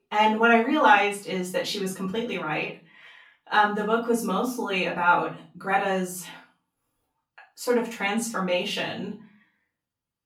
And what I realized is that she was completely right. Um, the book was mostly about Greta's sort of transformation